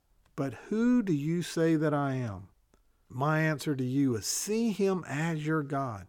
But who do you say that I am? My answer to you is see him as your God,